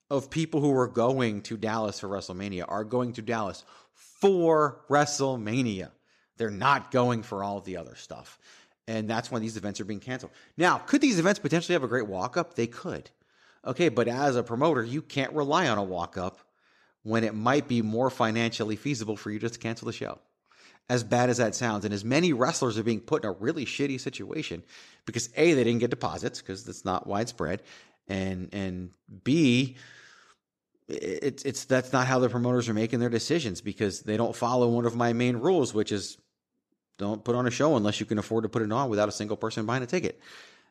of people who are going to Dallas for WrestleMania are going to Dallas for WrestleMania. They're not going for all the other stuff. And that's why these events are being canceled. Now, could these events potentially have a great walk-up? They could. Okay, but as a promoter, you can't rely on a walk-up when it might be more financially feasible for you just to cancel the show. As bad as that sounds. And as many wrestlers are being put in a really shitty situation because A, they didn't get deposits, because that's not widespread. And and B, it's it's that's not how the promoters are making their decisions because they don't follow one of my main rules, which is don't put on a show unless you can afford to put it on without a single person buying a ticket.